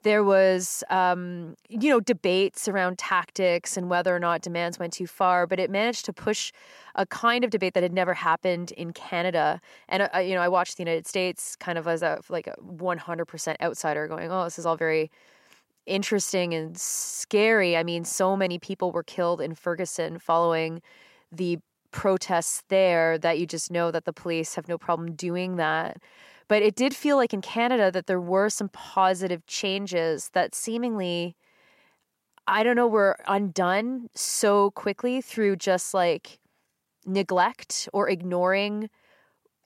There was, um, you know, debates around tactics and whether or not demands went too far, but it managed to push a kind of debate that had never happened in Canada. And, uh, you know, I watched the United States kind of as a, like a 100% outsider going, oh, this is all very interesting and scary. I mean, so many people were killed in Ferguson following the. Protests there that you just know that the police have no problem doing that. But it did feel like in Canada that there were some positive changes that seemingly, I don't know, were undone so quickly through just like neglect or ignoring